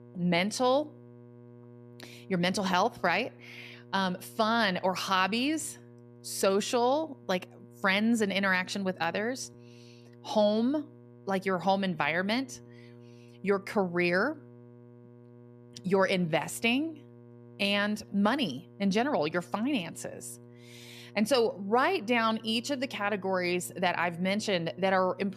mental your mental health, right? Um fun or hobbies, social, like friends and interaction with others, home, like your home environment, your career, your investing, and money in general, your finances. And so, write down each of the categories that I've mentioned that are